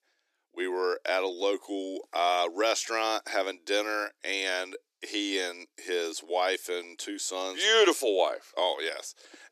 we were at a local uh, restaurant having dinner and he and his wife and two sons beautiful wife. Oh yes.